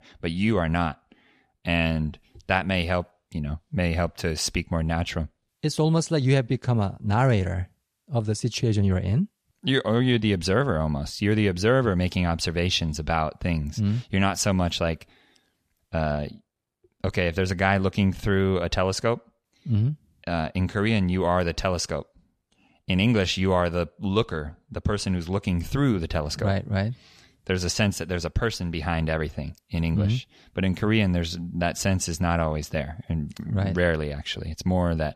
but you are not. And that may help, you know, may help to speak more natural. It's almost like you have become a narrator of the situation you're in. You're, or you're the observer, almost. You're the observer making observations about things. Mm-hmm. You're not so much like, uh, okay, if there's a guy looking through a telescope, mm-hmm. uh, in Korean, you are the telescope. In English, you are the looker, the person who's looking through the telescope. Right, right. There's a sense that there's a person behind everything in English. Mm-hmm. But in Korean, there's, that sense is not always there, and right. rarely, actually. It's more that